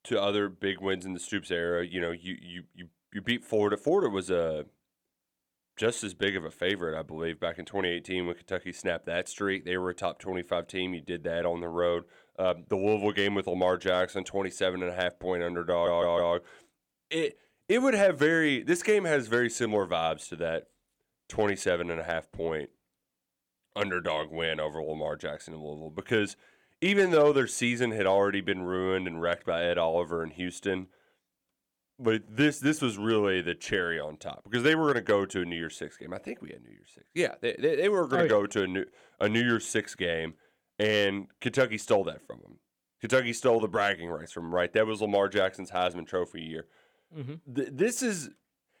to other big wins in the Stoops era. You know, you you you you beat Florida. Florida was a just as big of a favorite i believe back in 2018 when kentucky snapped that streak they were a top 25 team you did that on the road uh, the louisville game with lamar jackson 27 and a half point underdog it, it would have very this game has very similar vibes to that 27 and a half point underdog win over lamar jackson in louisville because even though their season had already been ruined and wrecked by ed oliver in houston but this, this was really the cherry on top because they were going to go to a New Year's Six game. I think we had New Year's Six. Yeah, they, they, they were going right. to go to a New a New Year's Six game, and Kentucky stole that from them. Kentucky stole the bragging rights from them, right. That was Lamar Jackson's Heisman Trophy year. Mm-hmm. This is,